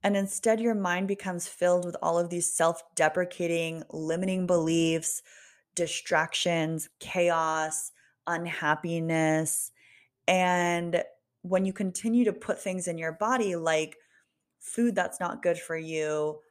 And instead, your mind becomes filled with all of these self deprecating, limiting beliefs, distractions, chaos, unhappiness. And when you continue to put things in your body, like food that's not good for you,